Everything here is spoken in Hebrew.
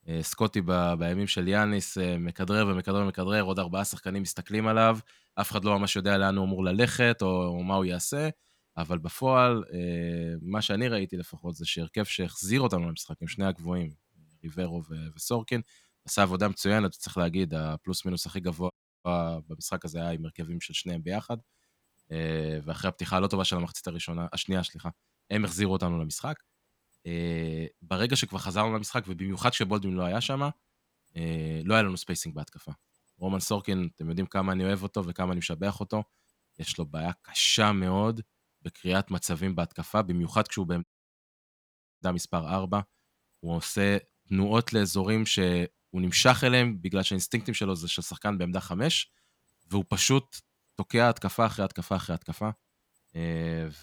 סקוטי ב, בימים של יאניס, מכדרר ומכדרר ומכדרר, עוד ארבעה שחקנים מסתכלים עליו, אף אחד לא ממש יודע לאן הוא אמור ללכת או, או מה הוא יעשה. אבל בפועל, מה שאני ראיתי לפחות זה שהרכב שהחזיר אותנו למשחק, עם שני הגבוהים, ריברו ו- וסורקין, עשה עבודה מצוינת, צריך להגיד, הפלוס מינוס הכי גבוה במשחק הזה היה עם הרכבים של שניהם ביחד, ואחרי הפתיחה הלא טובה של המחצית הראשונה, השנייה, סליחה, הם החזירו אותנו למשחק. ברגע שכבר חזרנו למשחק, ובמיוחד כשבולדוין לא היה שם, לא היה לנו ספייסינג בהתקפה. רומן סורקין, אתם יודעים כמה אני אוהב אותו וכמה אני משבח אותו, יש לו בעיה קשה מאוד. בקריאת מצבים בהתקפה, במיוחד כשהוא בעמדה מספר 4. הוא עושה תנועות לאזורים שהוא נמשך אליהם, בגלל שהאינסטינקטים שלו זה של שחקן בעמדה 5, והוא פשוט תוקע התקפה אחרי התקפה אחרי התקפה.